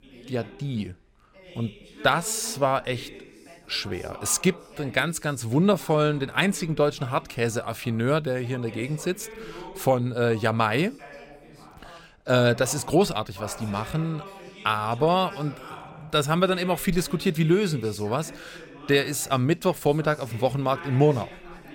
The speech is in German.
Ja, die. Und das war echt schwer. Es gibt einen ganz, ganz wundervollen, den einzigen deutschen Hartkäse-Affineur, der hier in der Gegend sitzt, von Jamai. Äh, äh, das ist großartig, was die machen. Aber, und das haben wir dann eben auch viel diskutiert, wie lösen wir sowas, der ist am Mittwochvormittag auf dem Wochenmarkt in Murnau.